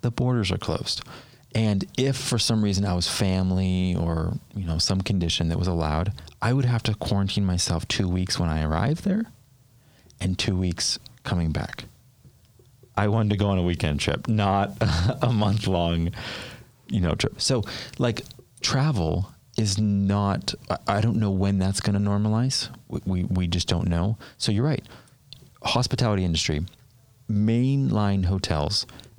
the borders are closed and if for some reason i was family or you know some condition that was allowed i would have to quarantine myself two weeks when i arrived there and two weeks coming back i wanted to go on a weekend trip not a month long. You know, so like travel is not. I don't know when that's going to normalize. We, we we just don't know. So you're right. Hospitality industry, mainline hotels,